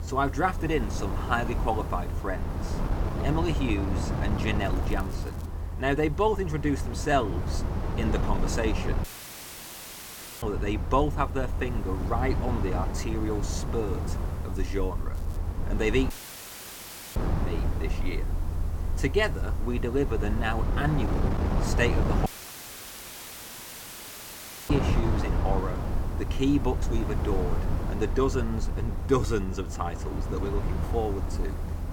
So I've drafted in some highly qualified friends Emily Hughes and Janelle Jansen. Now, they both introduced themselves in the conversation, now that they both have their finger right on the arterial spurt of the genre, and they've each more than me this year. Together, we deliver the now annual State of the Horror big issues in horror, the key books we've adored, and the dozens and dozens of titles that we're looking forward to